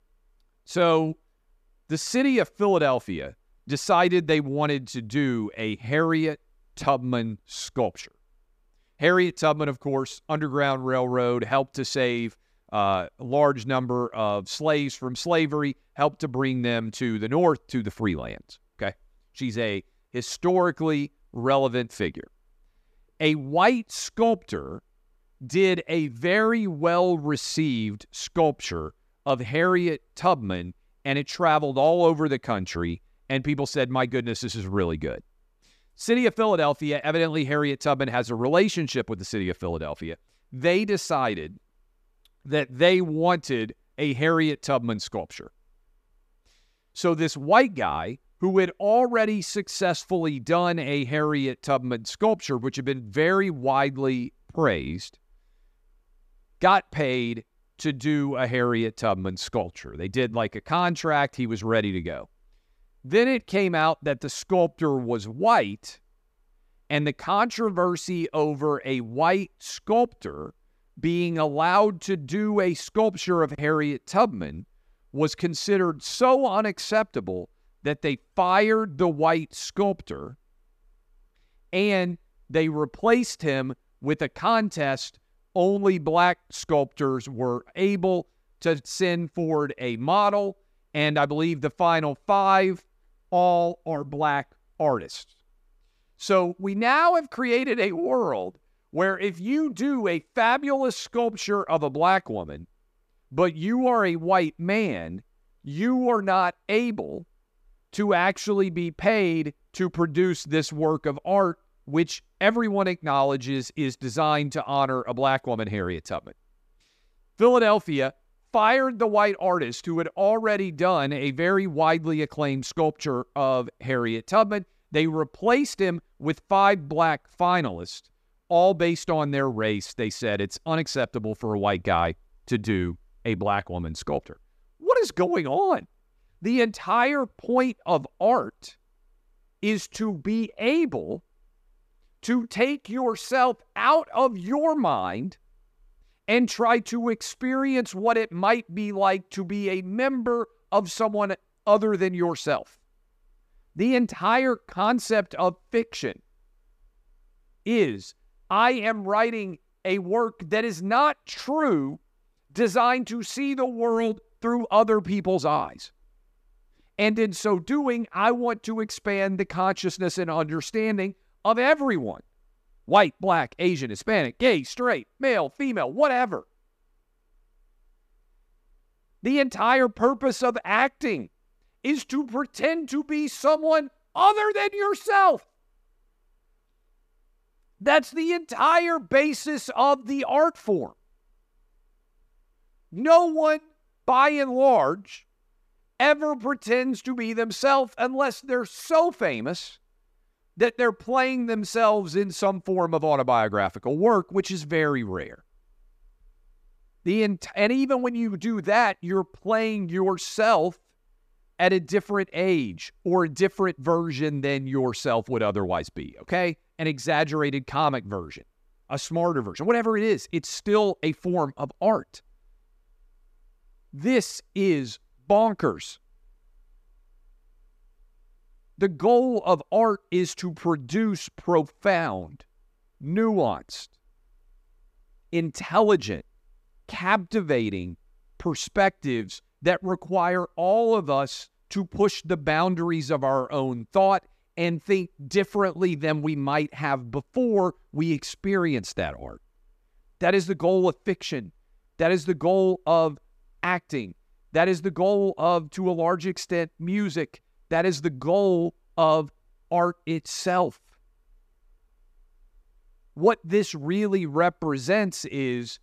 So, the city of Philadelphia decided they wanted to do a Harriet Tubman sculpture. Harriet Tubman, of course, Underground Railroad, helped to save a uh, large number of slaves from slavery helped to bring them to the north to the free lands okay she's a historically relevant figure a white sculptor did a very well received sculpture of harriet tubman and it traveled all over the country and people said my goodness this is really good city of philadelphia evidently harriet tubman has a relationship with the city of philadelphia they decided that they wanted a Harriet Tubman sculpture. So, this white guy who had already successfully done a Harriet Tubman sculpture, which had been very widely praised, got paid to do a Harriet Tubman sculpture. They did like a contract, he was ready to go. Then it came out that the sculptor was white, and the controversy over a white sculptor being allowed to do a sculpture of Harriet Tubman was considered so unacceptable that they fired the white sculptor and they replaced him with a contest only black sculptors were able to send forward a model and i believe the final 5 all are black artists so we now have created a world where, if you do a fabulous sculpture of a black woman, but you are a white man, you are not able to actually be paid to produce this work of art, which everyone acknowledges is designed to honor a black woman, Harriet Tubman. Philadelphia fired the white artist who had already done a very widely acclaimed sculpture of Harriet Tubman. They replaced him with five black finalists all based on their race they said it's unacceptable for a white guy to do a black woman sculptor what is going on the entire point of art is to be able to take yourself out of your mind and try to experience what it might be like to be a member of someone other than yourself the entire concept of fiction is I am writing a work that is not true, designed to see the world through other people's eyes. And in so doing, I want to expand the consciousness and understanding of everyone white, black, Asian, Hispanic, gay, straight, male, female, whatever. The entire purpose of acting is to pretend to be someone other than yourself. That's the entire basis of the art form. No one, by and large, ever pretends to be themselves unless they're so famous that they're playing themselves in some form of autobiographical work, which is very rare. The in- and even when you do that, you're playing yourself at a different age or a different version than yourself would otherwise be, okay? An exaggerated comic version, a smarter version, whatever it is, it's still a form of art. This is bonkers. The goal of art is to produce profound, nuanced, intelligent, captivating perspectives that require all of us to push the boundaries of our own thought. And think differently than we might have before we experienced that art. That is the goal of fiction. That is the goal of acting. That is the goal of, to a large extent, music. That is the goal of art itself. What this really represents is